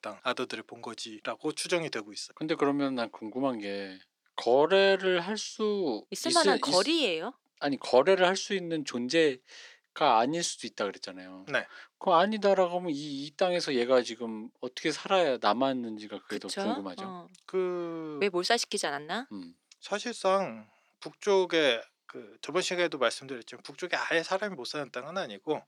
아더들을 본 거지라고 추정이 되고 있어요. 근데 그러면 난 궁금한 게 거래를 할수 있을만한 있을, 거리예요? 아니 거래를 할수 있는 존재가 아닐 수도 있다 그랬잖아요. 네. 그 아니다라고 하면 이, 이 땅에서 얘가 지금 어떻게 살아 남았는지가 그게 그쵸? 더 궁금하죠. 어. 그왜 몰살시키지 않았나? 음. 사실상 북쪽에 그 저번 시간에도 말씀드렸지만 북쪽에 아예 사람이 못 사는 땅은 아니고